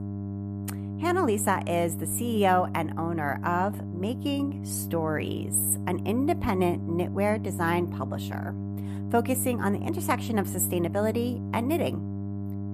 Hannah Lisa is the CEO and owner of Making Stories, an independent knitwear design publisher focusing on the intersection of sustainability and knitting.